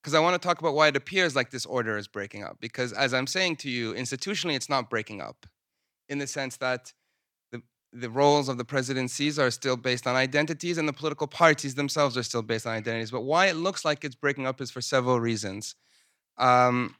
i want to talk about why it appears like this order is breaking up because as i'm saying to you institutionally it's not breaking up in the sense that the, the roles of the presidencies are still based on identities and the political parties themselves are still based on identities but why it looks like it's breaking up is for several reasons um,